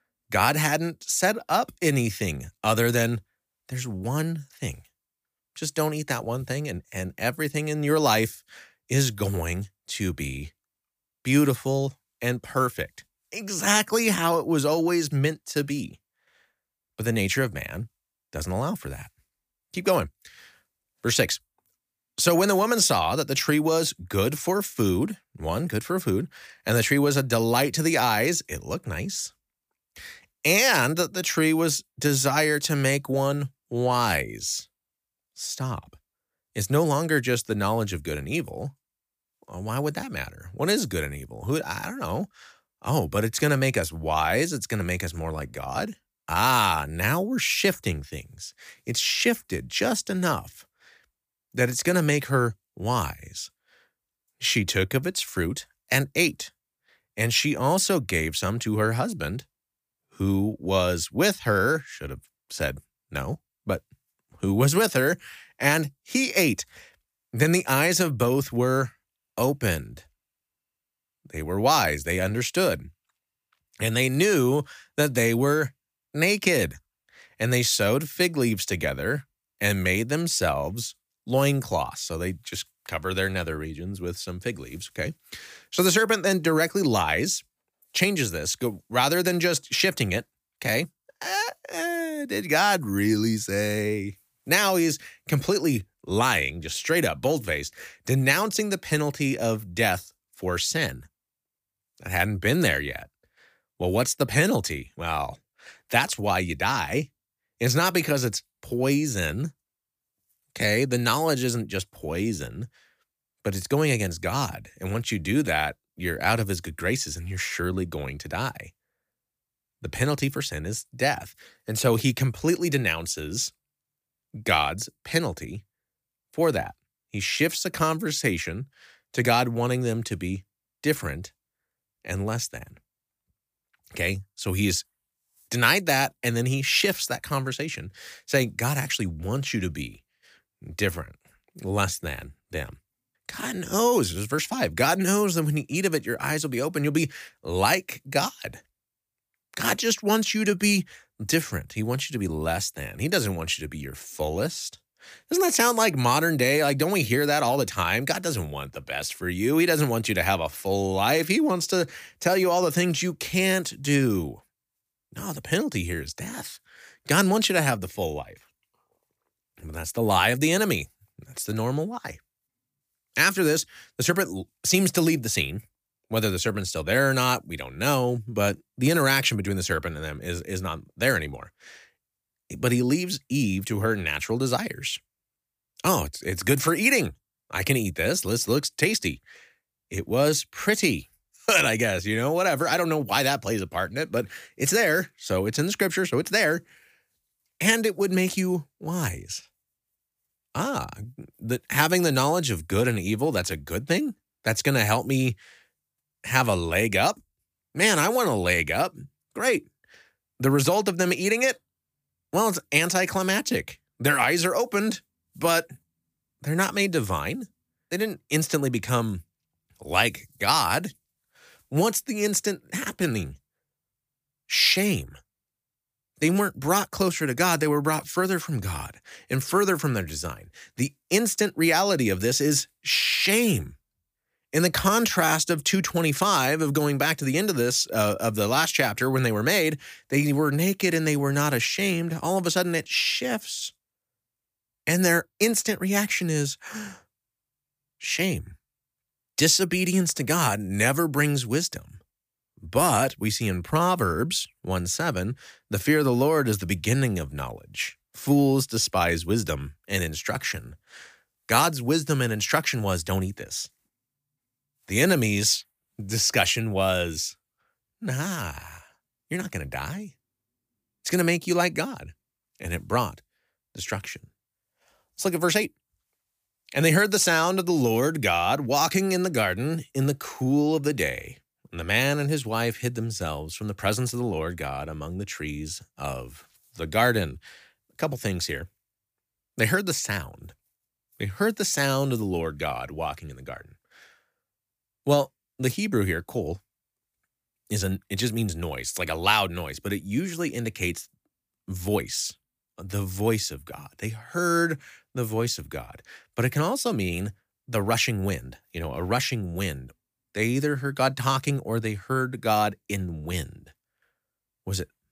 God hadn't set up anything other than there's one thing. Just don't eat that one thing, and, and everything in your life is going to be beautiful and perfect. exactly how it was always meant to be. but the nature of man doesn't allow for that. keep going. verse 6. so when the woman saw that the tree was good for food, one good for food, and the tree was a delight to the eyes, it looked nice, and that the tree was desire to make one wise. stop. it's no longer just the knowledge of good and evil why would that matter what is good and evil who i don't know oh but it's gonna make us wise it's gonna make us more like god ah now we're shifting things it's shifted just enough. that it's gonna make her wise she took of its fruit and ate and she also gave some to her husband who was with her should have said no but who was with her and he ate then the eyes of both were opened they were wise they understood and they knew that they were naked and they sewed fig leaves together and made themselves loincloths so they just cover their nether regions with some fig leaves okay so the serpent then directly lies changes this go rather than just shifting it okay eh, eh, did god really say now he's completely Lying, just straight up bold faced, denouncing the penalty of death for sin. That hadn't been there yet. Well, what's the penalty? Well, that's why you die. It's not because it's poison. Okay. The knowledge isn't just poison, but it's going against God. And once you do that, you're out of his good graces and you're surely going to die. The penalty for sin is death. And so he completely denounces God's penalty. For that, he shifts the conversation to God wanting them to be different and less than. Okay, so he's denied that, and then he shifts that conversation, saying God actually wants you to be different, less than them. God knows. It was verse five. God knows that when you eat of it, your eyes will be open. You'll be like God. God just wants you to be different. He wants you to be less than. He doesn't want you to be your fullest. Doesn't that sound like modern day like don't we hear that all the time? God doesn't want the best for you He doesn't want you to have a full life. He wants to tell you all the things you can't do. No the penalty here is death. God wants you to have the full life well, that's the lie of the enemy. that's the normal lie. after this, the serpent seems to leave the scene whether the serpent's still there or not we don't know but the interaction between the serpent and them is is not there anymore but he leaves Eve to her natural desires oh it's it's good for eating I can eat this this looks tasty it was pretty good I guess you know whatever I don't know why that plays a part in it but it's there so it's in the scripture so it's there and it would make you wise ah that having the knowledge of good and evil that's a good thing that's gonna help me have a leg up man I want a leg up great the result of them eating it well, it's anticlimactic. Their eyes are opened, but they're not made divine. They didn't instantly become like God. What's the instant happening? Shame. They weren't brought closer to God, they were brought further from God and further from their design. The instant reality of this is shame. In the contrast of 225, of going back to the end of this, uh, of the last chapter, when they were made, they were naked and they were not ashamed. All of a sudden, it shifts, and their instant reaction is, shame. Disobedience to God never brings wisdom. But we see in Proverbs 1.7, the fear of the Lord is the beginning of knowledge. Fools despise wisdom and instruction. God's wisdom and instruction was, don't eat this. The enemy's discussion was, nah, you're not going to die. It's going to make you like God. And it brought destruction. Let's look at verse 8. And they heard the sound of the Lord God walking in the garden in the cool of the day. And the man and his wife hid themselves from the presence of the Lord God among the trees of the garden. A couple things here. They heard the sound. They heard the sound of the Lord God walking in the garden. Well, the Hebrew here, kol, is an it just means noise, it's like a loud noise, but it usually indicates voice, the voice of God. They heard the voice of God, but it can also mean the rushing wind, you know, a rushing wind. They either heard God talking or they heard God in wind. Was it